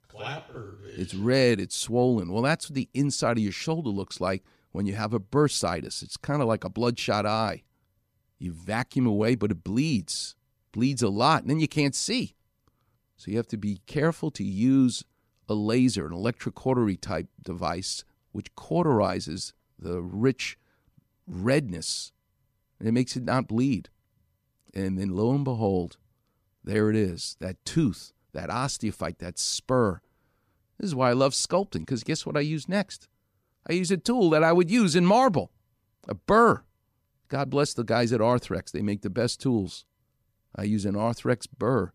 Clapper vision. It's red. It's swollen. Well, that's what the inside of your shoulder looks like. When you have a bursitis, it's kind of like a bloodshot eye. You vacuum away, but it bleeds, bleeds a lot, and then you can't see. So you have to be careful to use a laser, an electrocautery-type device, which cauterizes the rich redness, and it makes it not bleed. And then, lo and behold, there it is, that tooth, that osteophyte, that spur. This is why I love sculpting, because guess what I use next? I use a tool that I would use in marble, a burr. God bless the guys at Arthrex. They make the best tools. I use an Arthrex burr,